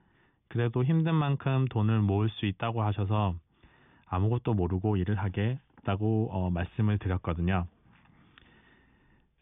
그래도 힘든 만큼 돈을 모을 수 있다고 하셔서 아무것도 모르고 일을 하겠다고 어, 말씀을 드렸거든요.